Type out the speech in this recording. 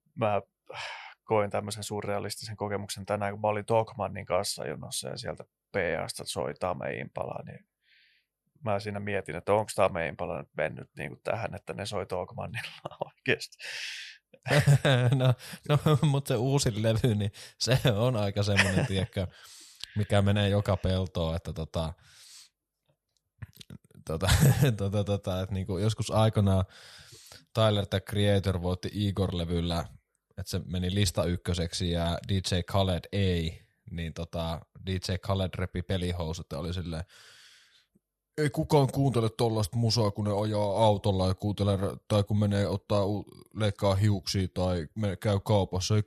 mä koin tämmöisen surrealistisen kokemuksen tänään, kun mä olin kanssa ja sieltä PAsta sta soi pala niin mä siinä mietin, että onko Tameinpala nyt mennyt niin tähän, että ne soi Talkmanilla oikeasti. No, no mutta se uusi levy, niin se on aika semmoinen, tiekkä, mikä menee joka peltoon, että tota, tota to, to, to, to, to, että, että niin kuin joskus aikanaan Tyler the Creator voitti Igor-levyllä että se meni lista ykköseksi ja DJ Khaled ei, niin tota, DJ Khaled repi pelihousut oli silleen, ei kukaan kuuntele tollaista musaa, kun ne ajaa autolla ja kuuntelee tai kun menee ottaa leikkaa hiuksia tai käy kaupassa. Ei,